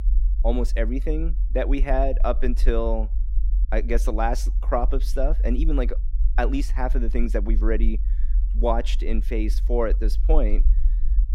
almost everything that we had up until i guess the last crop of stuff and even like at least half of the things that we've already watched in Phase Four at this point,